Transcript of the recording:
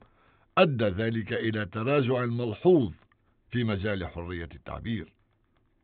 ادى ذلك الى تراجع ملحوظ في مجال حريه التعبير